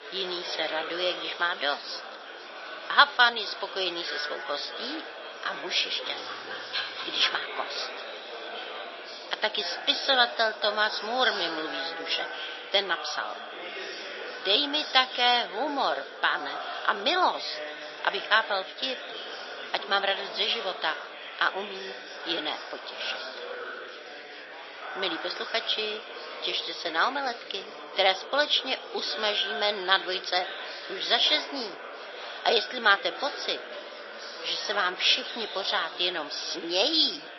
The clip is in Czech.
Jiný se raduje, když má dost. A hafan je spokojený se svou kostí a muž je šťastný, když má kost. A taky spisovatel Tomáš Můr mi mluví z duše. Ten napsal. Dej mi také humor, pane, a milost, aby chápal vtip, ať mám radost ze života a umím jiné potěšit. Milí posluchači, těšte se na omeletky, které společně usmažíme na dvojce už za šest dní. A jestli máte pocit, že se vám všichni pořád jenom smějí,